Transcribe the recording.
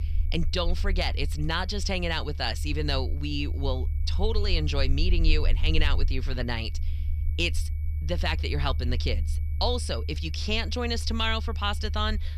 And don't forget, it's not just hanging out with us, even though we will totally enjoy meeting you and hanging out with you for the night. It's the fact that you're helping the kids. Also, if you can't join us tomorrow for pastathon,